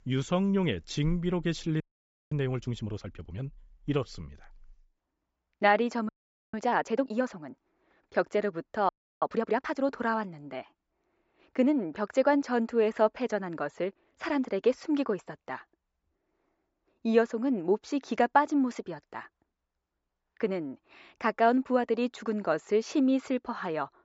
유성룡의 징비록에 실린 내용을 중심으로 살펴보면 이렇습니다. 날이 저물자 제독 이여성은 벽제로부터 부랴부랴 파주로 돌아왔는데 그는 벽제관 전투에서 패전한 것을 사람들에게 숨기고 있었다. 이여성은 몹시 기가 빠진 모습이었다. 그는 가까운 부하들이 죽은 것을 심히 슬퍼하여